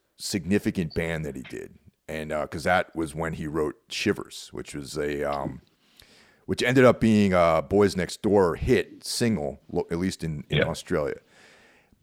significant band that he did and uh because that was when he wrote shivers which was a um which ended up being a boys next door hit single, at least in, in yeah. Australia.